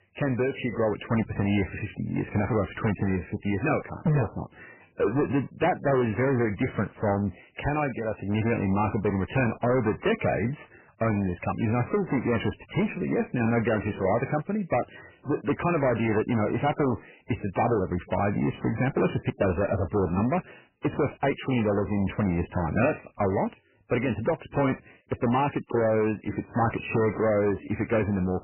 can Berkshire grow at 20% a year for 50 years? Can Apple grow for 20% a year for 50 years? No, it can't, of yeah. course not. The, the, that though is very very different from can I get a significantly market beating return over decades owning these companies, and I still think the answer is potentially yes. Now no guarantees for either company, but the, the kind of idea that you know if Apple is to double every five years, for example, let's just pick that as a as a broad number, it's worth eight trillion dollars in twenty years time. Now that's a lot, but again to Doc's point, if the market grows, if its market share grows, if it goes into more